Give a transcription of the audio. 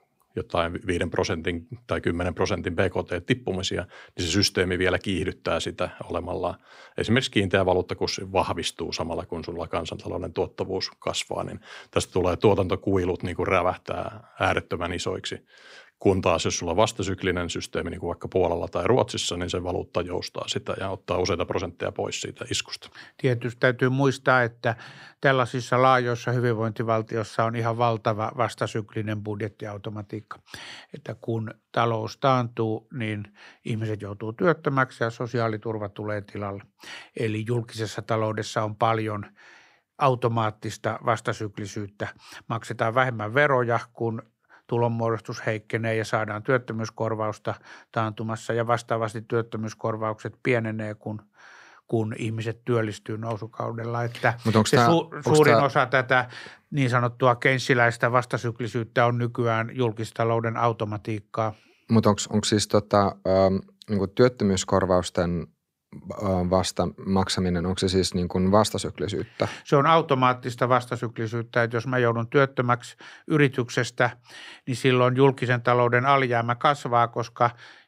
jotain 5 prosentin tai 10 prosentin BKT-tippumisia, niin se systeemi vielä kiihdyttää sitä olemalla. Esimerkiksi kiinteä valuutta, kun se vahvistuu samalla, kun sulla kansantalouden tuottavuus kasvaa, niin tästä tulee tuotantokuilut niin rävähtää äärettömän isoiksi kun taas jos sulla on vastasyklinen systeemi, niin kuin vaikka Puolalla tai Ruotsissa, niin se valuutta joustaa sitä ja ottaa useita prosentteja pois siitä iskusta. Tietysti täytyy muistaa, että tällaisissa laajoissa hyvinvointivaltiossa on ihan valtava vastasyklinen budjettiautomatiikka, että kun talous taantuu, niin ihmiset joutuu työttömäksi ja sosiaaliturva tulee tilalle. Eli julkisessa taloudessa on paljon automaattista vastasyklisyyttä. Maksetaan vähemmän veroja, kun tulonmuodostus heikkenee ja saadaan työttömyyskorvausta taantumassa ja vastaavasti työttömyyskorvaukset pienenee, kun, kun ihmiset – työllistyy nousukaudella. Että Mut onks se tämä, su- onks suurin tämä... osa tätä niin sanottua kensiläistä vastasyklisyyttä on nykyään julkistalouden automatiikkaa. Mutta onko siis tota, ö, niinku työttömyyskorvausten – vasta maksaminen, onko se siis niin kuin vastasyklisyyttä? Se on automaattista vastasyklisyyttä, että jos mä joudun työttömäksi yrityksestä, niin silloin julkisen talouden alijäämä kasvaa, koska